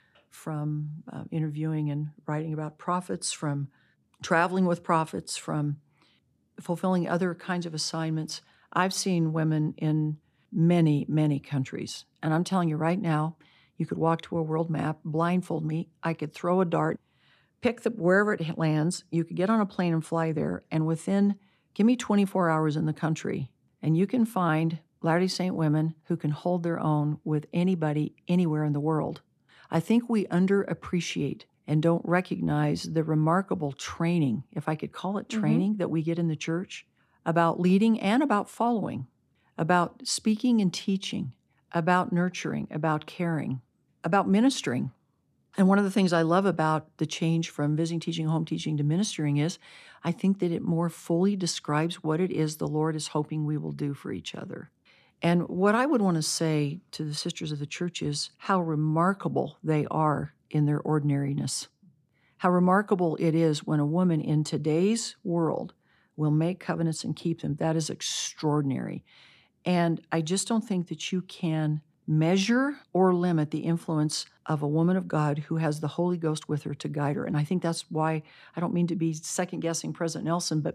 from uh, interviewing and writing about prophets, from traveling with prophets, from fulfilling other kinds of assignments I've seen women in many, many countries. And I'm telling you right now, you could walk to a world map, blindfold me. I could throw a dart, pick the wherever it lands. You could get on a plane and fly there, and within give me 24 hours in the country, and you can find latter Saint women who can hold their own with anybody anywhere in the world. I think we underappreciate and don't recognize the remarkable training, if I could call it training, mm-hmm. that we get in the church about leading and about following, about speaking and teaching, about nurturing, about caring. About ministering. And one of the things I love about the change from visiting teaching, home teaching to ministering is I think that it more fully describes what it is the Lord is hoping we will do for each other. And what I would want to say to the sisters of the church is how remarkable they are in their ordinariness. How remarkable it is when a woman in today's world will make covenants and keep them. That is extraordinary. And I just don't think that you can. Measure or limit the influence of a woman of God who has the Holy Ghost with her to guide her. And I think that's why I don't mean to be second guessing President Nelson, but